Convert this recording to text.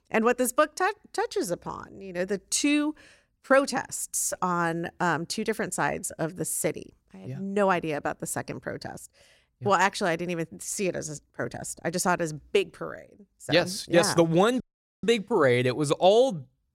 and what this book t- touches upon you know the two protests on um, two different sides of the city i had yeah. no idea about the second protest yeah. well actually i didn't even see it as a protest i just saw it as a big parade so, yes yeah. yes the yeah. one big parade it was all